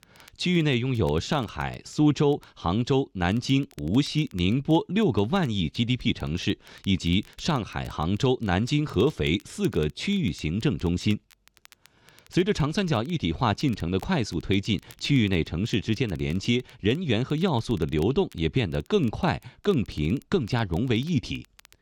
区域内拥有上海、苏州、杭州、南京、无锡、宁波六个万亿 GDP 城市，以及上海、杭州、南京、合肥四个区域行政中心。随着长三角一体化进程的快速推进，区域内城市之间的连接、人员和要素的流动也变得更快、更平、更加融为一体